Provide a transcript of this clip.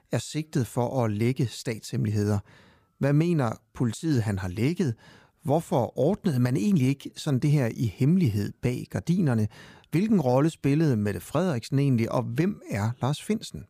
er sigtet for at lægge statshemmeligheder. Hvad mener politiet, han har lægget? Hvorfor ordnede man egentlig ikke sådan det her i hemmelighed bag gardinerne? Hvilken rolle spillede Mette Frederiksen egentlig, og hvem er Lars Finsen?